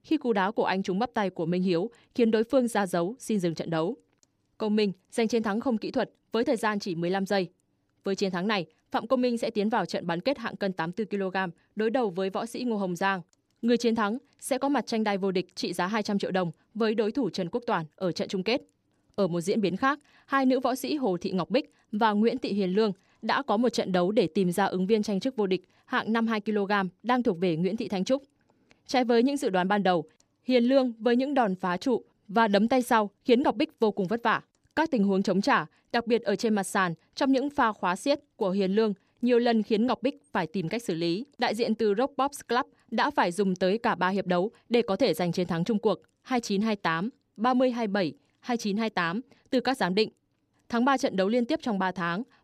khi cú đá của anh trúng bắp tay của Minh Hiếu khiến đối phương ra dấu xin dừng trận đấu. Công Minh giành chiến thắng không kỹ thuật với thời gian chỉ 15 giây. Với chiến thắng này, Phạm Công Minh sẽ tiến vào trận bán kết hạng cân 84 kg đối đầu với võ sĩ Ngô Hồng Giang. Người chiến thắng sẽ có mặt tranh đai vô địch trị giá 200 triệu đồng với đối thủ Trần Quốc Toàn ở trận chung kết. Ở một diễn biến khác, hai nữ võ sĩ Hồ Thị Ngọc Bích và Nguyễn Thị Hiền Lương đã có một trận đấu để tìm ra ứng viên tranh chức vô địch hạng 52 kg đang thuộc về Nguyễn Thị Thanh Trúc. Trái với những dự đoán ban đầu, Hiền Lương với những đòn phá trụ và đấm tay sau khiến Ngọc Bích vô cùng vất vả. Các tình huống chống trả, đặc biệt ở trên mặt sàn, trong những pha khóa siết của Hiền Lương, nhiều lần khiến Ngọc Bích phải tìm cách xử lý. Đại diện từ Rock pops Club đã phải dùng tới cả 3 hiệp đấu để có thể giành chiến thắng Trung cuộc 2928, 3027, 2928 từ các giám định. Tháng 3 trận đấu liên tiếp trong 3 tháng,